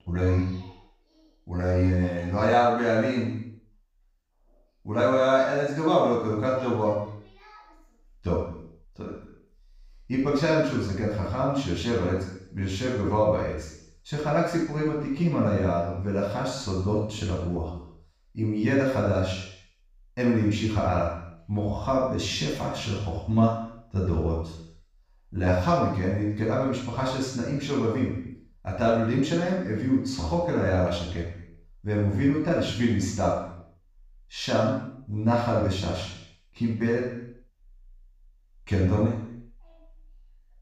אולי... אולי... היא... איך היא... איך היא... איך היא... איך היא... איך היא... איך היא... איך היא פגשה אנשיו וסכן חכם שיושב על עץ, ויושב גבוה בעץ, שחלק סיפורים עתיקים על היער ולחש סודות של הרוח. עם ידע חדש. אמיני המשיכה הלאה, מוכחה בשפע של חוכמה לדורות. לאחר מכן היא נתקלה במשפחה של סנאים שובבים, התעלולים שלהם הביאו צחוק אל היער השקט, והם הובילו אותה לשביל נסתר. שם, נחל גשש, קיבל את... כן, תומי?